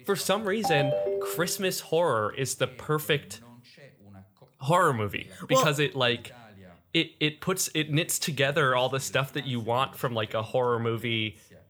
for some reason christmas horror is the perfect horror movie because well, it like it it puts it knits together all the stuff that you want from like a horror movie